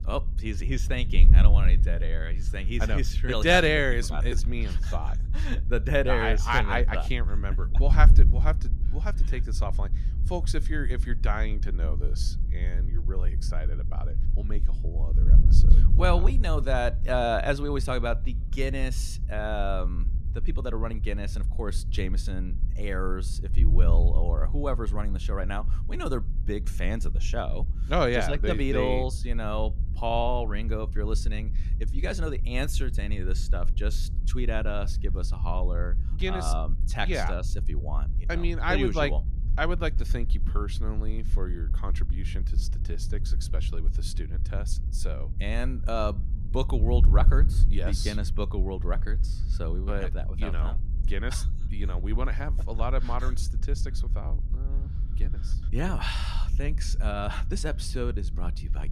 Oh, he's he's thinking. I don't want any dead air. He's saying he's I know. he's really the dead air. Is, is me in thought? the dead no, air. I, is... I, I, I can't remember we'll have to we'll have to we'll have to take this offline folks if you're if you're dying to know this and you're really excited about it we'll make a whole other episode well about. we know that uh as we always talk about the Guinness um the people that are running Guinness and, of course, Jameson, Ayers, if you will, or whoever's running the show right now, we know they're big fans of the show. Oh, yeah. Just like they, the Beatles, they, you know, Paul, Ringo, if you're listening. If you guys know the answer to any of this stuff, just tweet at us, give us a holler, Guinness, um, text yeah. us if you want. You know, I mean, I usual. would like – I would like to thank you personally for your contribution to statistics, especially with the student test. So and uh, book of world records, yes, the Guinness book of world records. So we wouldn't but, have that without you know, them. Guinness. you know, we wouldn't have a lot of modern statistics without uh, Guinness. Yeah. Thanks. Uh, This episode is brought to you by